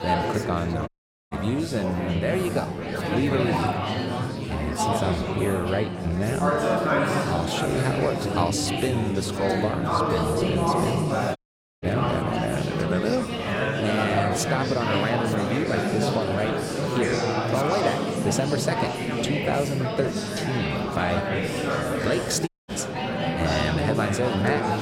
then click on the ratings reviews, and there you go. Leave a review. And since I'm here right now, I'll show you how it works. I'll spin the scroll bar, spin, spin, spin, down, down, down, down, and stop it on a random review like this one right here from way back, December 2nd, 2013, by Blake Stevens. And the headline says, Matt